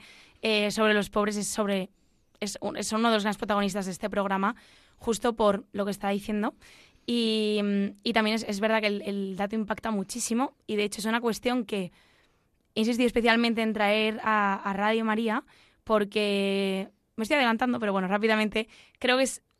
eh, sobre los pobres, es, sobre, es, un, es uno de los grandes protagonistas de este programa, justo por lo que está diciendo. Y, y también es, es verdad que el, el dato impacta muchísimo. Y de hecho es una cuestión que he insistido especialmente en traer a, a Radio María, porque me estoy adelantando, pero bueno, rápidamente. Creo que es